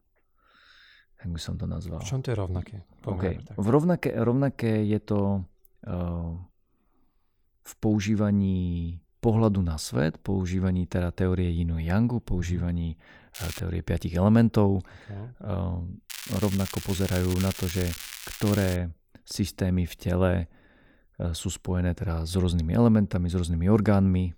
Jak by som to nazval. V čom to je rovnaké? Okay. Je, v rovnaké, rovnaké je to uh, v používaní pohľadu na svet, používaní teda teórie Yin-Yangu, používaní uh, teórie piatich elementov. Okay. Uh, rovnako pozerajú na to, že ktoré systémy v tele sú spojené teda s rôznymi elementami, s rôznymi orgánmi,